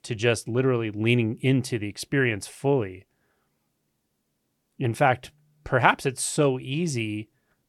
to just literally leaning into the experience fully. In fact, perhaps it's so easy